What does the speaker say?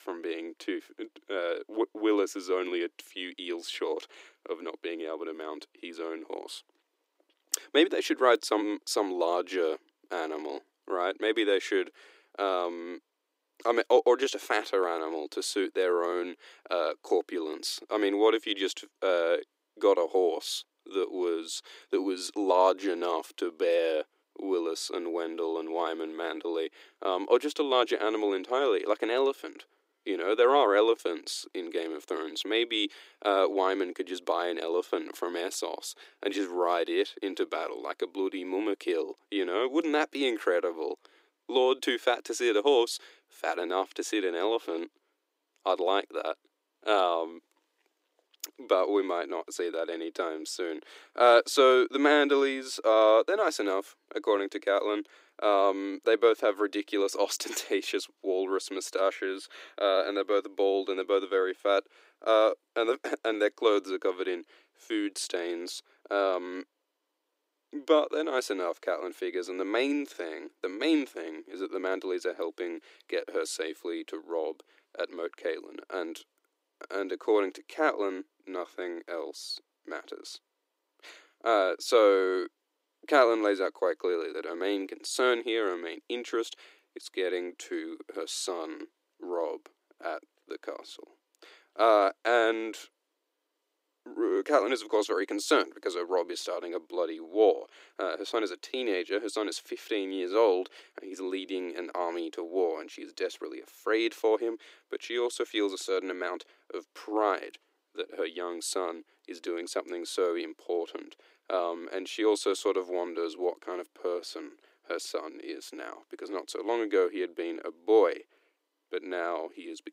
from being too. F- uh, w- Willis is only a few eels short of not being able to mount his own horse. Maybe they should ride some, some larger animal, right? Maybe they should, um, I mean, or, or just a fatter animal to suit their own, uh, corpulence. I mean, what if you just uh got a horse that was that was large enough to bear Willis and Wendell and Wyman Mandely, um, or just a larger animal entirely, like an elephant. You know, there are elephants in Game of Thrones. Maybe uh, Wyman could just buy an elephant from Essos and just ride it into battle like a bloody mummakill. You know, wouldn't that be incredible? Lord, too fat to sit a horse, fat enough to sit an elephant. I'd like that. Um,. But we might not see that anytime soon. Uh, so the Mandalays are—they're uh, nice enough, according to Caitlin. Um, they both have ridiculous, ostentatious walrus mustaches, uh, and they're both bald, and they're both very fat, uh, and the, and their clothes are covered in food stains. Um, but they're nice enough, Catelyn figures. And the main thing—the main thing—is that the Mandalays are helping get her safely to Rob at Moat Cailin, and and according to catlin nothing else matters uh, so catlin lays out quite clearly that her main concern here her main interest is getting to her son rob at the castle uh, and Catelyn is of course very concerned because her rob is starting a bloody war. Uh, her son is a teenager, her son is 15 years old, and he's leading an army to war, and she is desperately afraid for him. but she also feels a certain amount of pride that her young son is doing something so important. Um, and she also sort of wonders what kind of person her son is now, because not so long ago he had been a boy, but now he is